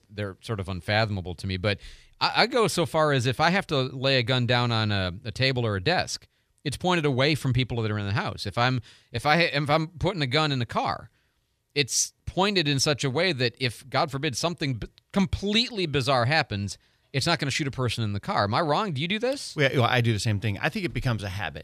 they're sort of unfathomable to me. But I, I go so far as if I have to lay a gun down on a, a table or a desk. It's pointed away from people that are in the house. If I'm if I, if I I'm putting a gun in the car, it's pointed in such a way that if, God forbid, something b- completely bizarre happens, it's not going to shoot a person in the car. Am I wrong? Do you do this? Well, I do the same thing. I think it becomes a